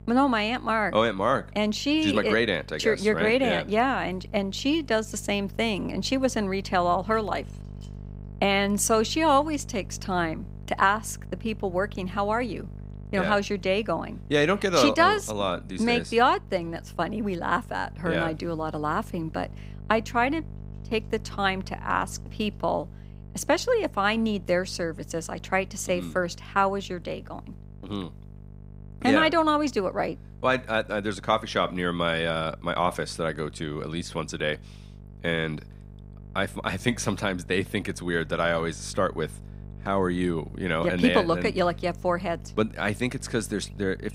But no, my aunt Mark. Oh, Aunt Mark. And she, she's my great aunt, I guess. Your, your right? great aunt, yeah. yeah and, and she does the same thing. And she was in retail all her life. And so she always takes time to ask the people working, "How are you? You know, yeah. how's your day going?" Yeah, you don't get those. She does a, a lot these make days. the odd thing that's funny. We laugh at her, yeah. and I do a lot of laughing. But I try to take the time to ask people, especially if I need their services. I try to say mm. first, "How is your day going?" Mm-hmm. And yeah. I don't always do it right. Well, I, I, there's a coffee shop near my uh, my office that I go to at least once a day, and. I think sometimes they think it's weird that I always start with "How are you?" You know, yeah, and people they, look and, at you like you have four heads. But I think it's because they're, they're, if